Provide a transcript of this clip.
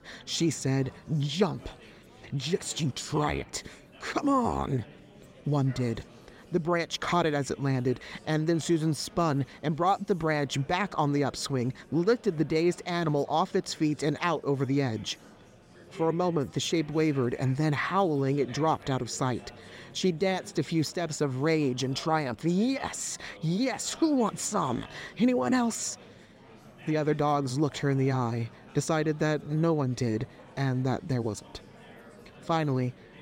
she said. Jump. Just you try it. Come on. One did. The branch caught it as it landed, and then Susan spun and brought the branch back on the upswing, lifted the dazed animal off its feet and out over the edge. For a moment, the shape wavered, and then, howling, it dropped out of sight. She danced a few steps of rage and triumph. Yes! Yes! Who wants some? Anyone else? The other dogs looked her in the eye, decided that no one did, and that there wasn't. Finally,